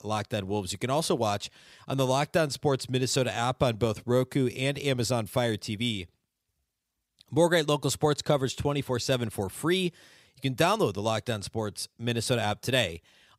Lockdown Wolves. You can also watch on the Lockdown Sports Minnesota app on both Roku and Amazon Fire TV. More great local sports coverage 24 7 for free. You can download the Lockdown Sports Minnesota app today